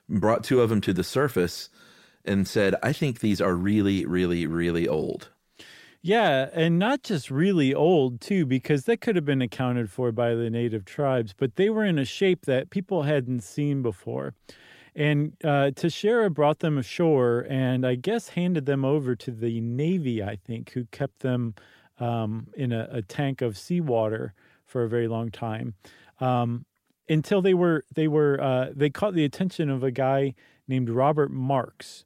brought two of them to the surface, and said, "I think these are really, really, really old." Yeah, and not just really old too, because that could have been accounted for by the native tribes. But they were in a shape that people hadn't seen before, and uh, Tashera brought them ashore, and I guess handed them over to the navy, I think, who kept them um, in a, a tank of seawater for a very long time um, until they were they were uh, they caught the attention of a guy named Robert Marks.